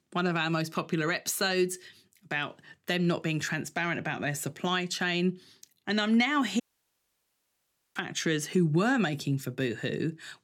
one of our most popular episodes about them not being transparent about their supply chain and i'm now hearing manufacturers who were making for boohoo